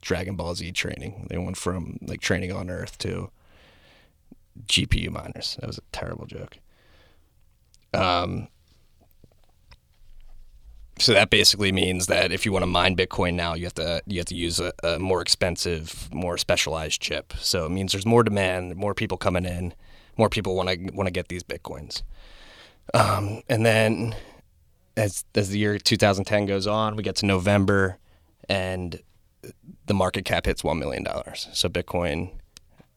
Dragon Ball Z training. They went from like training on Earth to GPU miners. That was a terrible joke. Um, so that basically means that if you want to mine Bitcoin now, you have to you have to use a, a more expensive, more specialized chip. So it means there's more demand, more people coming in, more people want to want to get these bitcoins, um, and then. As, as the year 2010 goes on, we get to November and the market cap hits $1 million. So, Bitcoin,